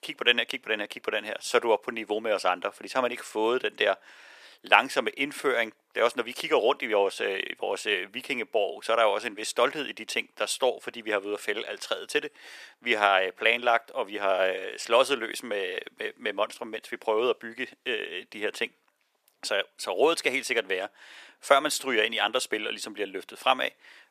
kig på den her, kig på den her, kig på den her, så er du oppe på niveau med os andre. Fordi så har man ikke fået den der langsomme indføring. Det er også, når vi kigger rundt i vores, vores vikingeborg, så er der jo også en vis stolthed i de ting, der står, fordi vi har været ved at fælde alt træet til det. Vi har planlagt, og vi har slåsset løs med, med, med monstre, mens vi prøvede at bygge øh, de her ting. Så, så rådet skal helt sikkert være, før man stryger ind i andre spil og ligesom bliver løftet fremad,